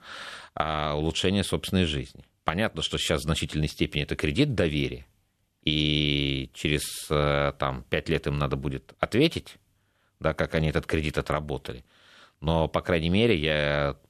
а, улучшение собственной жизни. Понятно, что сейчас в значительной степени это кредит доверия. И через там, пять лет им надо будет ответить, да, как они этот кредит отработали. Но, по крайней мере, я,